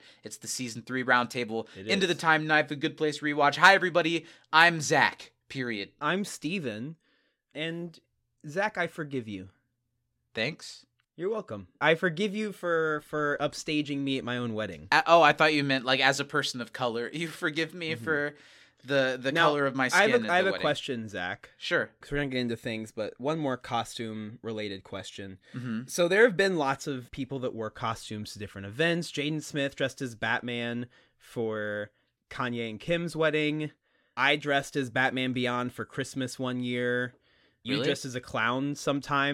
It's the season three roundtable into is. the time knife. A good place rewatch. Hi, everybody. I'm Zach. Period. I'm Steven. and zach i forgive you thanks you're welcome i forgive you for for upstaging me at my own wedding uh, oh i thought you meant like as a person of color you forgive me mm-hmm. for the the now, color of my skin i have a, at the I have wedding. a question zach sure because we're gonna get into things but one more costume related question mm-hmm. so there have been lots of people that wore costumes to different events jaden smith dressed as batman for kanye and kim's wedding i dressed as batman beyond for christmas one year you really? just as a clown